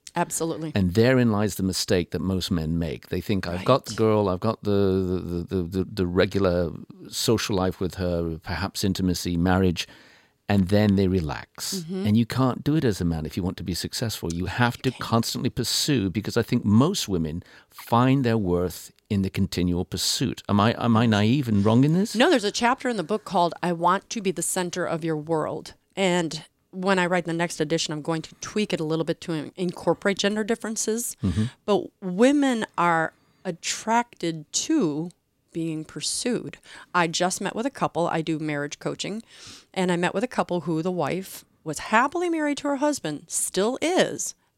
Absolutely. And therein lies the mistake that most men make. They think, I've right. got the girl, I've got the, the, the, the, the regular social life with her, perhaps intimacy, marriage. And then they relax. Mm-hmm. And you can't do it as a man if you want to be successful. You have okay. to constantly pursue because I think most women find their worth in the continual pursuit. Am I, am I naive and wrong in this? No, there's a chapter in the book called I Want to Be the Center of Your World. And when I write in the next edition, I'm going to tweak it a little bit to incorporate gender differences. Mm-hmm. But women are attracted to being pursued. I just met with a couple, I do marriage coaching, and I met with a couple who the wife was happily married to her husband, still is,